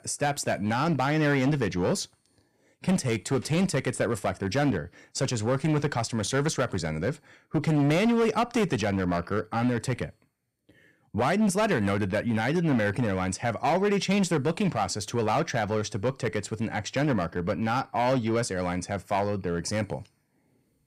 steps that non-binary individuals can take to obtain tickets that reflect their gender such as working with a customer service representative who can manually update the gender marker on their ticket wyden's letter noted that united and american airlines have already changed their booking process to allow travelers to book tickets with an x gender marker but not all u.s. airlines have followed their example.